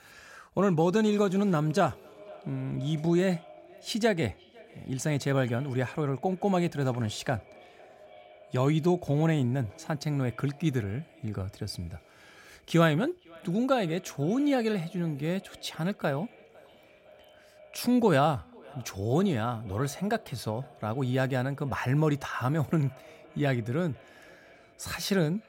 오늘 뭐든 읽어주는 남자, 음, 2부의 시작에, 일상의 재발견, 우리 하루를 꼼꼼하게 들여다보는 시간, 여의도 공원에 있는 산책로의 글귀들을 읽어드렸습니다. 기왕이면 누군가에게 좋은 이야기를 해주는 게 좋지 않을까요? 충고야, 아니, 조언이야, 너를 생각해서 라고 이야기하는 그 말머리 다음에 오는 이야기들은 사실은